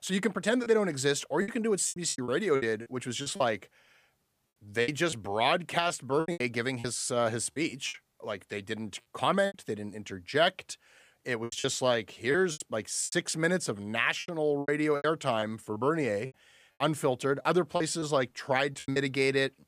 So you can pretend that they don't exist or you can do what CBC Radio did, which was just like they just broadcast Bernier giving his uh, his speech. like they didn't comment, they didn't interject. It was just like here's like six minutes of national radio airtime for Bernier, unfiltered. Other places like tried to mitigate it